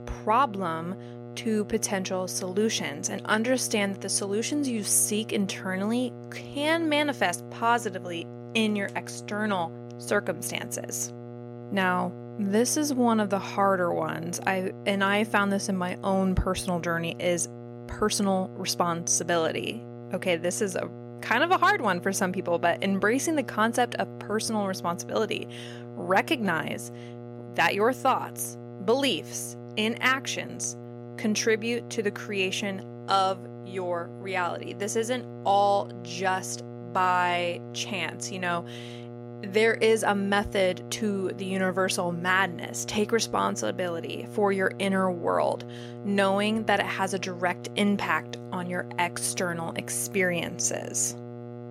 problem to potential solutions and understand that the solutions you seek internally can manifest positively in your external circumstances. Now, this is one of the harder ones. I and I found this in my own personal journey is personal responsibility. Okay, this is a kind of a hard one for some people, but embracing the concept of personal responsibility, recognize that your thoughts, beliefs, and actions Contribute to the creation of your reality. This isn't all just by chance. You know, there is a method to the universal madness. Take responsibility for your inner world, knowing that it has a direct impact on your external experiences.